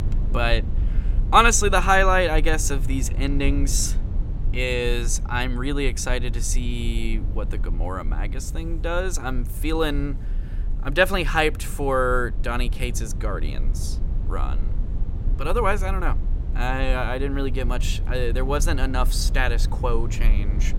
But honestly, the highlight, I guess, of these endings is I'm really excited to see what the Gamora Magus thing does. I'm feeling, I'm definitely hyped for Donny Cates' Guardians run. But otherwise, I don't know. I, I didn't really get much I, there wasn't enough status quo change